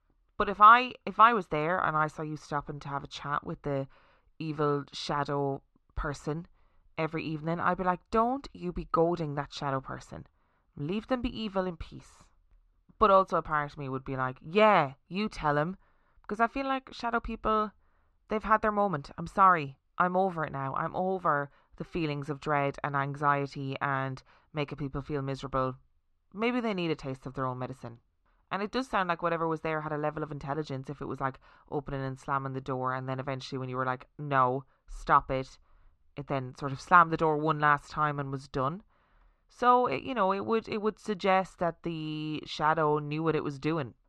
But if I, if I was there and I saw you stopping to have a chat with the evil shadow person every evening, I'd be like, don't you be goading that shadow person. Leave them be evil in peace. But also a part of me would be like, yeah, you tell him. Because I feel like shadow people, they've had their moment. I'm sorry, I'm over it now. I'm over the feelings of dread and anxiety and making people feel miserable. Maybe they need a taste of their own medicine. And it does sound like whatever was there had a level of intelligence if it was like opening and slamming the door. And then eventually when you were like, no, stop it, it then sort of slammed the door one last time and was done. So, it, you know, it would it would suggest that the shadow knew what it was doing,